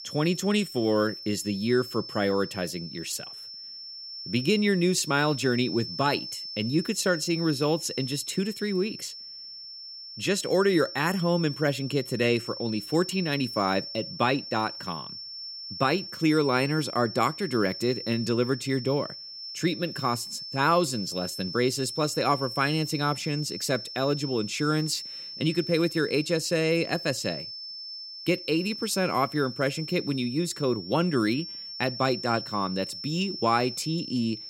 is the year for prioritizing yourself. Begin your new smile journey with Bite, and you could start seeing results in just two to three weeks. Just order your at home impression kit today for only $14.95 at bite.com. Bite clear liners are doctor directed and delivered to your door. Treatment costs thousands less than braces. Plus, they offer financing options, accept eligible insurance, and you could pay with your HSA, FSA. Get 80% off your impression kit when you use code WONDERY at bite.com. That's B Y T